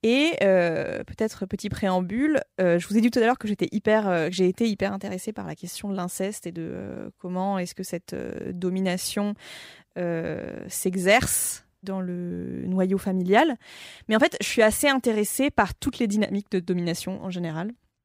Et euh, peut-être petit préambule, euh, je vous ai dit tout à l'heure que, j'étais hyper, euh, que j'ai été hyper intéressée par la question de l'inceste et de euh, comment est-ce que cette euh, domination. Euh, s'exerce dans le noyau familial. Mais en fait, je suis assez intéressée par toutes les dynamiques de domination en général.